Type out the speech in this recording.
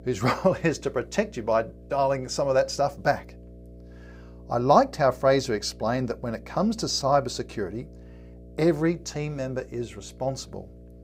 whose role is to protect you by dialing some of that stuff back. I liked how Fraser explained that when it comes to cybersecurity, every team member is responsible.